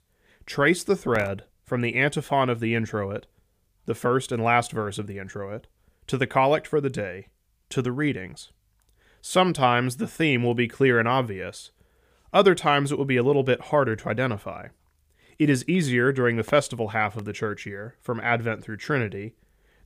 Trace the thread from the antiphon of the introit the first and last verse of the introit to the collect for the day to the readings Sometimes the theme will be clear and obvious, other times it will be a little bit harder to identify. It is easier during the festival half of the church year, from Advent through Trinity,